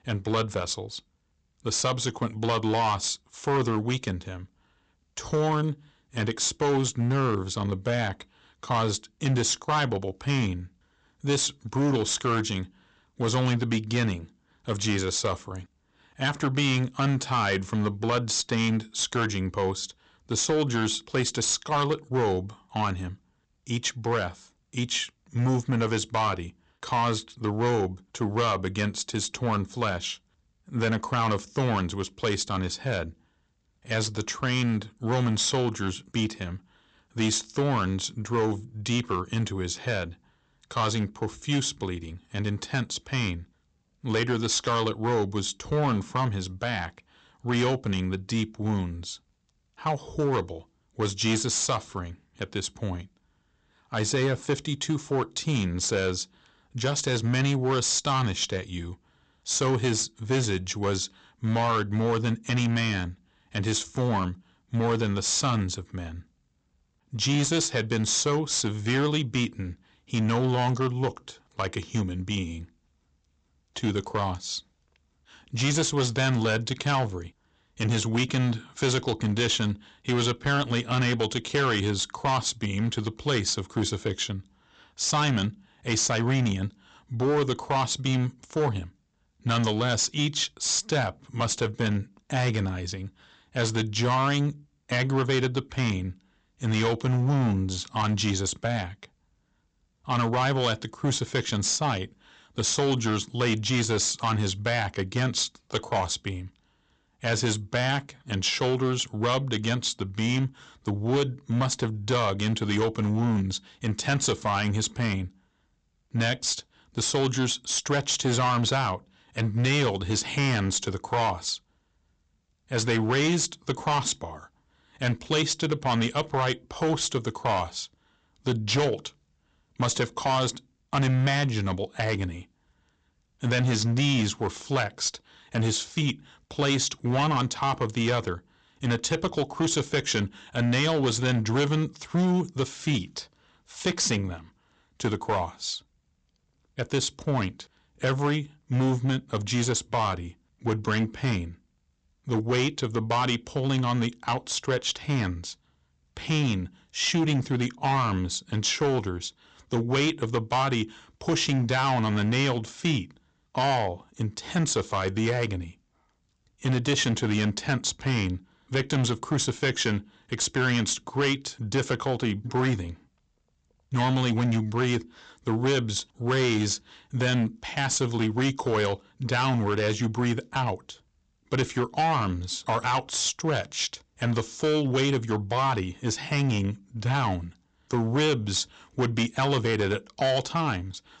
and blood vessels. The subsequent blood loss further weakened him. Torn and exposed nerves on the back caused indescribable pain. This brutal scourging was only the beginning of Jesus' suffering. After being untied from the blood-stained scourging post, the soldiers placed a scarlet robe on him. Each breath, each movement of his body caused the robe to rub against his torn flesh. Then a crown of thorns was placed on his head as the trained Roman soldiers beat him. These thorns drove deeper into his head, causing profuse bleeding and intense pain. Later the scarlet robe was torn from his back reopening the deep wounds how horrible was jesus suffering at this point isaiah 52:14 says just as many were astonished at you so his visage was marred more than any man and his form more than the sons of men jesus had been so severely beaten he no longer looked like a human being to the cross jesus was then led to calvary in his weakened physical condition he was apparently unable to carry his crossbeam to the place of crucifixion simon a cyrenian bore the crossbeam for him nonetheless each step must have been agonizing as the jarring aggravated the pain in the open wounds on jesus back on arrival at the crucifixion site the soldiers laid Jesus on his back against the crossbeam. As his back and shoulders rubbed against the beam, the wood must have dug into the open wounds, intensifying his pain. Next, the soldiers stretched his arms out and nailed his hands to the cross. As they raised the crossbar and placed it upon the upright post of the cross, the jolt must have caused unimaginable agony. And then his knees were flexed and his feet placed one on top of the other. In a typical crucifixion, a nail was then driven through the feet, fixing them to the cross. At this point, every movement of Jesus' body would bring pain. The weight of the body pulling on the outstretched hands, pain shooting through the arms and shoulders, the weight of the body pushing down on the nailed feet. All intensified the agony. In addition to the intense pain, victims of crucifixion experienced great difficulty breathing. Normally, when you breathe, the ribs raise, then passively recoil downward as you breathe out. But if your arms are outstretched and the full weight of your body is hanging down, the ribs would be elevated at all times.